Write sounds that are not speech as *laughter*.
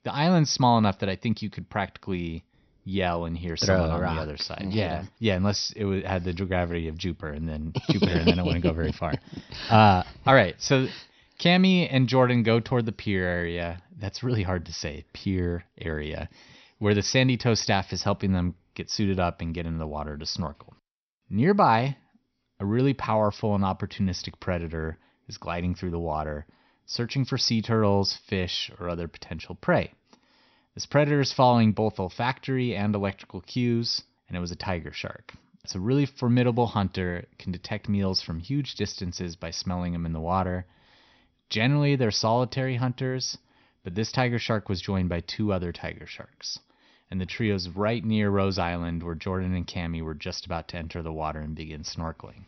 the island's small enough that I think you could practically yell and hear there someone on, on the other side. Mm-hmm. Yeah, yeah, unless it had the gravity of Jupiter, and then Jupiter, *laughs* and then it wouldn't go very far. Uh, *laughs* all right, so Cami and Jordan go toward the pier area. That's really hard to say, pier area where the sandy toe staff is helping them get suited up and get into the water to snorkel nearby a really powerful and opportunistic predator is gliding through the water searching for sea turtles fish or other potential prey this predator is following both olfactory and electrical cues and it was a tiger shark it's a really formidable hunter can detect meals from huge distances by smelling them in the water generally they're solitary hunters but this tiger shark was joined by two other tiger sharks and the trio's right near Rose Island, where Jordan and Cami were just about to enter the water and begin snorkeling.